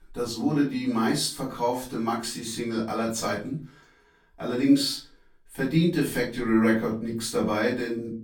Das wurde die meistverkaufte Maxi-Single aller Zeiten. Allerdings verdiente Factory Records nichts dabei, denn